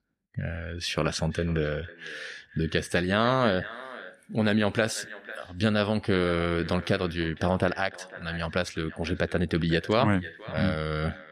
sur la centaine de de Castallien. on a mis en place alors, bien avant que, dans le cadre du parental Act, on a mis en place le congé paternité obligatoire. Ouais. Euh, mmh.